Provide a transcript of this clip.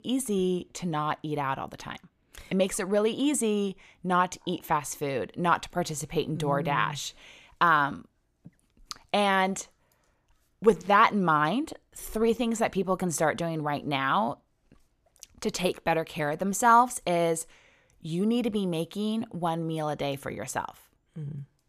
easy to not eat out all the time. It makes it really easy not to eat fast food, not to participate in DoorDash, um, and. With that in mind, three things that people can start doing right now to take better care of themselves is you need to be making one meal a day for yourself